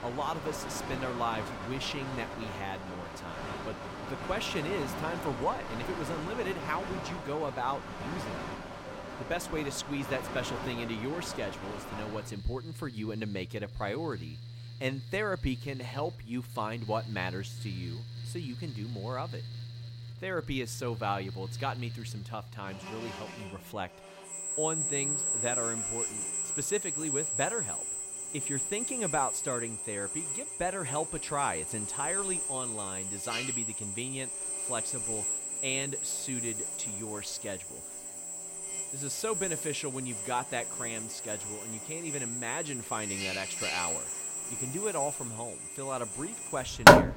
A lot of us spend our lives wishing that we had more time. But the question is time for what? And if it was unlimited, how would you go about using it? The best way to squeeze that special thing into your schedule is to know what's important for you and to make it a priority. And therapy can help you find what matters to you so you can do more of it. Therapy is so valuable. It's gotten me through some tough times, really helped me reflect on things that are important, specifically with BetterHelp. If you're thinking about starting therapy, give BetterHelp a try. It's entirely online, designed to be the convenient, flexible, and suited to your schedule. This is so beneficial when you've got that crammed schedule and you can't even imagine finding that extra hour. You can do it all from home. Fill out a brief questionnaire,